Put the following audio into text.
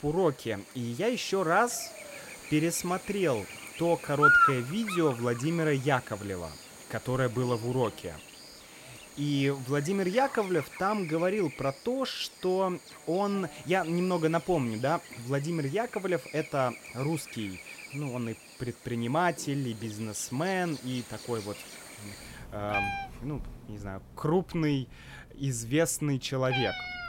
уроке. И я еще раз пересмотрел то короткое видео Владимира Яковлева, которое было в уроке. И Владимир Яковлев там говорил про то, что он, я немного напомню, да, Владимир Яковлев это русский, ну он и предприниматель, и бизнесмен, и такой вот, э, ну, не знаю, крупный, известный человек.